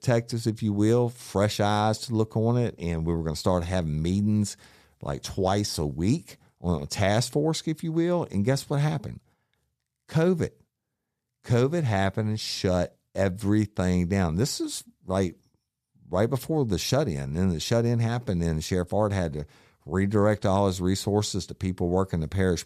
if you will, fresh eyes to look on it. And we were going to start having meetings like twice a week on a task force, if you will. And guess what happened? COVID. COVID happened and shut everything down. This is like right, right before the shut in. and the shut in happened, and Sheriff Art had to redirect all his resources to people working the parish